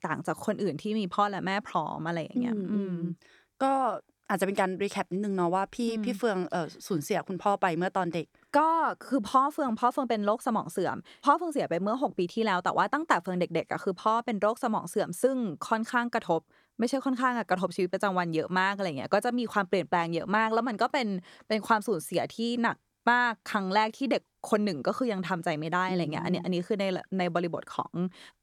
ต่างจากคนอื่นที่มีพ่อและแม่พร้อมอะไรอย่างเงี้ยก็อาจจะเป็นการรีแคปนิดนึงเนาะว่าพี่พี่เฟืองสูญเสียคุณพ่อไปเมื่อตอนเด็กก็คือพ่อเฟืองพ่อเฟืองเป็นโรคสมองเสื่อมพ่อเฟืองเสียไปเมื่อ6ปีที่แล้วแต่ว่าตั้งแต่เฟืองเด็กๆก็คือพ่อเป็นโรคสมองเสื่อมซึ่งค่อนข้างกระทบไม่ใช่ค่อนข้างกระทบชีวิตประจาวันเยอะมากอะไรเงี้ยก็จะมีความเปลี่ยนแปลงเยอะมากแล้วมันก็เป็นเป็นความสูญเสียที่หนักมากครั้งแรกที่เด็กคนหนึ uh-huh. it, mm. ่ง well, ก okay, no onedie... uh-huh. ็ค ือยังทําใจไม่ได้อะไรเงี้ยอันนี้อันนี้คือในในบริบทของ